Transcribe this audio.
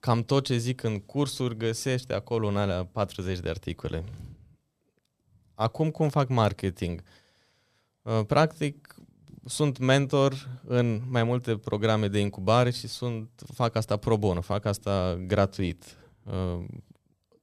cam tot ce zic în cursuri, găsește acolo în alea 40 de articole. Acum cum fac marketing? Practic... Sunt mentor în mai multe programe de incubare și sunt fac asta pro-bono, fac asta gratuit.